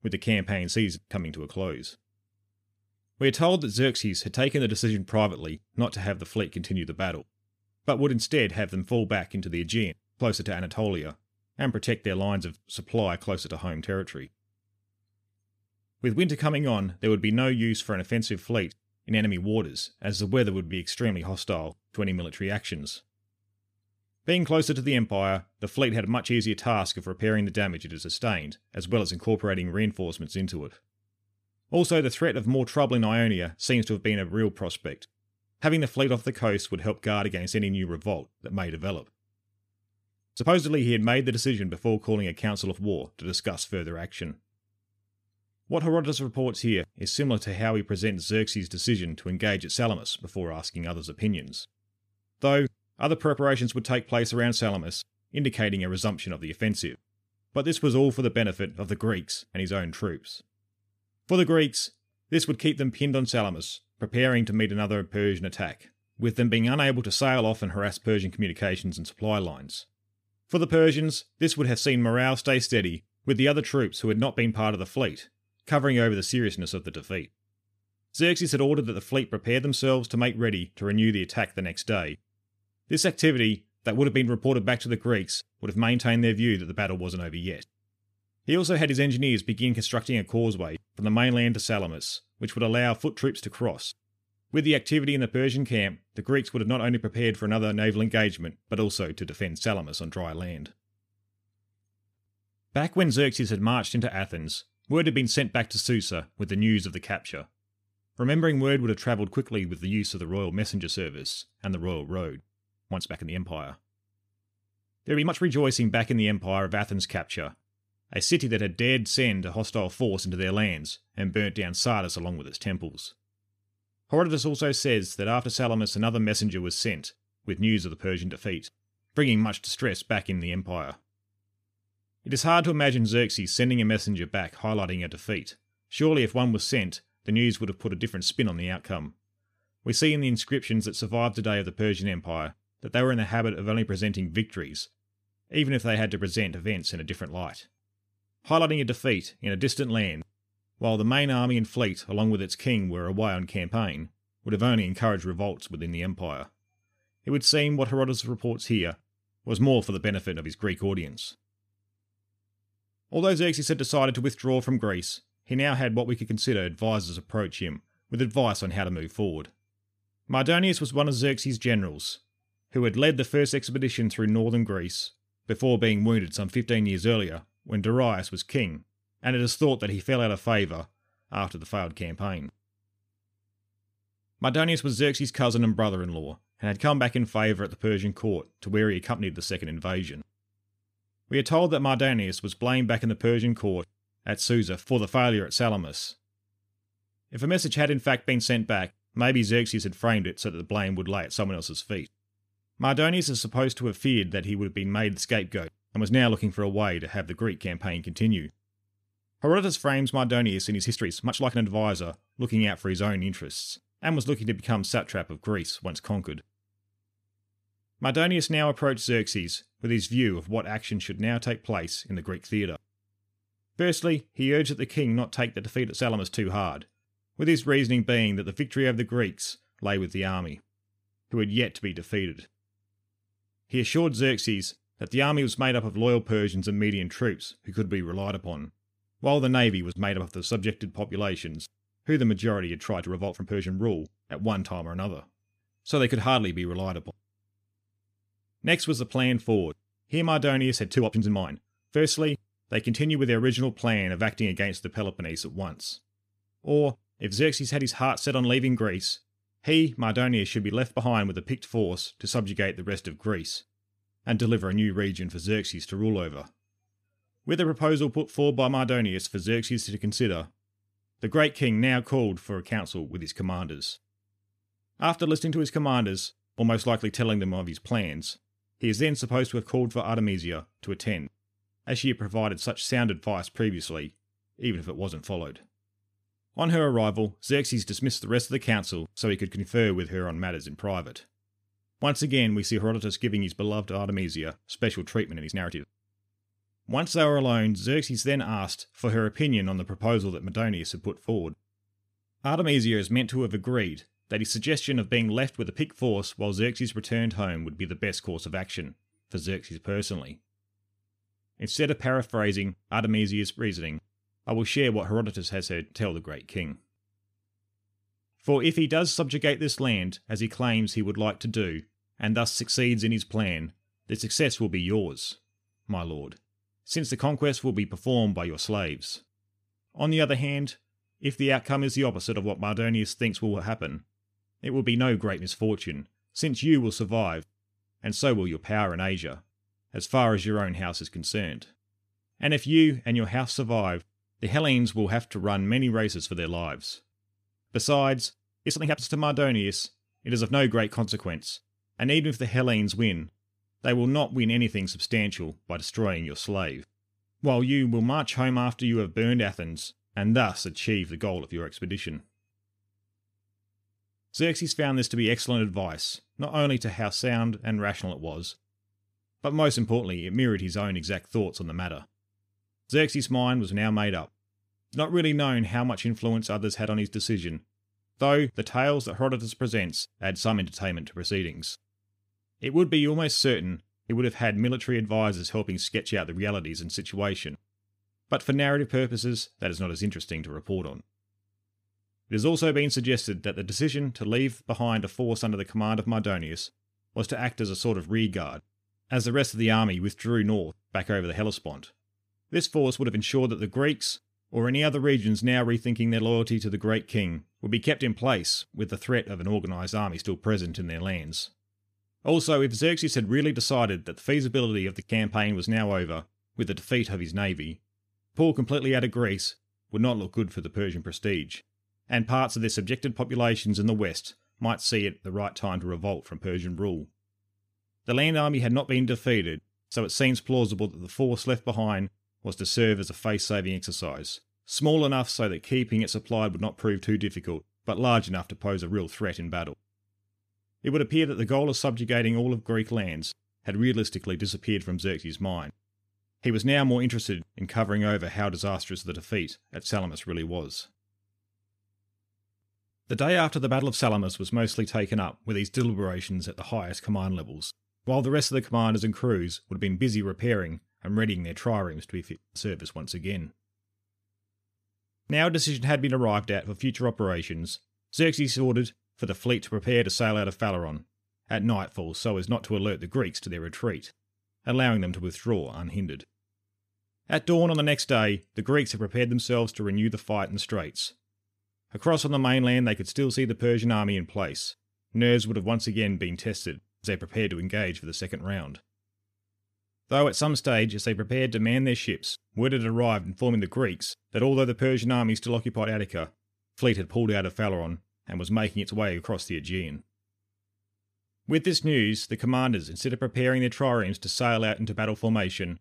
with the campaign season coming to a close. We are told that Xerxes had taken the decision privately not to have the fleet continue the battle, but would instead have them fall back into the Aegean, closer to Anatolia. And protect their lines of supply closer to home territory. With winter coming on, there would be no use for an offensive fleet in enemy waters as the weather would be extremely hostile to any military actions. Being closer to the Empire, the fleet had a much easier task of repairing the damage it had sustained as well as incorporating reinforcements into it. Also, the threat of more trouble in Ionia seems to have been a real prospect. Having the fleet off the coast would help guard against any new revolt that may develop. Supposedly, he had made the decision before calling a council of war to discuss further action. What Herodotus reports here is similar to how he presents Xerxes' decision to engage at Salamis before asking others' opinions. Though, other preparations would take place around Salamis, indicating a resumption of the offensive. But this was all for the benefit of the Greeks and his own troops. For the Greeks, this would keep them pinned on Salamis, preparing to meet another Persian attack, with them being unable to sail off and harass Persian communications and supply lines. For the Persians, this would have seen morale stay steady with the other troops who had not been part of the fleet, covering over the seriousness of the defeat. Xerxes had ordered that the fleet prepare themselves to make ready to renew the attack the next day. This activity that would have been reported back to the Greeks would have maintained their view that the battle wasn't over yet. He also had his engineers begin constructing a causeway from the mainland to Salamis, which would allow foot troops to cross. With the activity in the Persian camp, the Greeks would have not only prepared for another naval engagement, but also to defend Salamis on dry land. Back when Xerxes had marched into Athens, word had been sent back to Susa with the news of the capture. Remembering word would have travelled quickly with the use of the royal messenger service and the royal road, once back in the empire. There would be much rejoicing back in the empire of Athens' capture, a city that had dared send a hostile force into their lands and burnt down Sardis along with its temples. Herodotus also says that after Salamis another messenger was sent with news of the Persian defeat, bringing much distress back in the empire. It is hard to imagine Xerxes sending a messenger back highlighting a defeat. Surely, if one was sent, the news would have put a different spin on the outcome. We see in the inscriptions that survive today of the Persian empire that they were in the habit of only presenting victories, even if they had to present events in a different light. Highlighting a defeat in a distant land. While the main army and fleet, along with its king, were away on campaign, would have only encouraged revolts within the empire. It would seem what Herodotus reports here was more for the benefit of his Greek audience. Although Xerxes had decided to withdraw from Greece, he now had what we could consider advisors approach him with advice on how to move forward. Mardonius was one of Xerxes' generals, who had led the first expedition through northern Greece before being wounded some fifteen years earlier when Darius was king. And it is thought that he fell out of favor after the failed campaign. Mardonius was Xerxes' cousin and brother in law, and had come back in favor at the Persian court to where he accompanied the second invasion. We are told that Mardonius was blamed back in the Persian court at Susa for the failure at Salamis. If a message had in fact been sent back, maybe Xerxes had framed it so that the blame would lay at someone else's feet. Mardonius is supposed to have feared that he would have been made the scapegoat, and was now looking for a way to have the Greek campaign continue. Herodotus frames Mardonius in his histories much like an advisor looking out for his own interests, and was looking to become satrap of Greece once conquered. Mardonius now approached Xerxes with his view of what action should now take place in the Greek theatre. Firstly, he urged that the king not take the defeat at Salamis too hard, with his reasoning being that the victory over the Greeks lay with the army, who had yet to be defeated. He assured Xerxes that the army was made up of loyal Persians and Median troops who could be relied upon while the navy was made up of the subjected populations who the majority had tried to revolt from persian rule at one time or another so they could hardly be relied upon. next was the plan forward here mardonius had two options in mind firstly they continue with their original plan of acting against the peloponnese at once or if xerxes had his heart set on leaving greece he mardonius should be left behind with a picked force to subjugate the rest of greece and deliver a new region for xerxes to rule over with a proposal put forward by mardonius for xerxes to consider the great king now called for a council with his commanders after listening to his commanders or most likely telling them of his plans he is then supposed to have called for artemisia to attend as she had provided such sound advice previously even if it wasn't followed. on her arrival xerxes dismissed the rest of the council so he could confer with her on matters in private once again we see herodotus giving his beloved artemisia special treatment in his narrative. Once they were alone, Xerxes then asked for her opinion on the proposal that Medonius had put forward. Artemisia is meant to have agreed that his suggestion of being left with a pick force while Xerxes returned home would be the best course of action, for Xerxes personally. Instead of paraphrasing Artemisia's reasoning, I will share what Herodotus has heard tell the great king. For if he does subjugate this land, as he claims he would like to do, and thus succeeds in his plan, the success will be yours, my lord. Since the conquest will be performed by your slaves. On the other hand, if the outcome is the opposite of what Mardonius thinks will happen, it will be no great misfortune, since you will survive, and so will your power in Asia, as far as your own house is concerned. And if you and your house survive, the Hellenes will have to run many races for their lives. Besides, if something happens to Mardonius, it is of no great consequence, and even if the Hellenes win, they will not win anything substantial by destroying your slave, while you will march home after you have burned Athens and thus achieve the goal of your expedition. Xerxes found this to be excellent advice, not only to how sound and rational it was, but most importantly it mirrored his own exact thoughts on the matter. Xerxes' mind was now made up, not really known how much influence others had on his decision, though the tales that Herodotus presents add some entertainment to proceedings. It would be almost certain it would have had military advisers helping sketch out the realities and situation but for narrative purposes that is not as interesting to report on. it has also been suggested that the decision to leave behind a force under the command of mardonius was to act as a sort of rearguard as the rest of the army withdrew north back over the hellespont this force would have ensured that the greeks or any other regions now rethinking their loyalty to the great king would be kept in place with the threat of an organised army still present in their lands. Also, if Xerxes had really decided that the feasibility of the campaign was now over with the defeat of his navy, Paul completely out of Greece, would not look good for the Persian prestige, and parts of their subjected populations in the West might see it the right time to revolt from Persian rule. The land army had not been defeated, so it seems plausible that the force left behind was to serve as a face-saving exercise, small enough so that keeping it supplied would not prove too difficult, but large enough to pose a real threat in battle. It would appear that the goal of subjugating all of Greek lands had realistically disappeared from Xerxes' mind. He was now more interested in covering over how disastrous the defeat at Salamis really was. The day after the Battle of Salamis was mostly taken up with these deliberations at the highest command levels, while the rest of the commanders and crews would have been busy repairing and readying their triremes to be fit for service once again. Now a decision had been arrived at for future operations, Xerxes ordered for the fleet to prepare to sail out of Phaleron, at nightfall so as not to alert the Greeks to their retreat, allowing them to withdraw unhindered. At dawn on the next day, the Greeks had prepared themselves to renew the fight in the Straits. Across on the mainland they could still see the Persian army in place. Nerves would have once again been tested, as they prepared to engage for the second round. Though at some stage as they prepared to man their ships, word had arrived informing the Greeks that although the Persian army still occupied Attica, the fleet had pulled out of Phaleron, and was making its way across the Aegean with this news the commanders instead of preparing their triremes to sail out into battle formation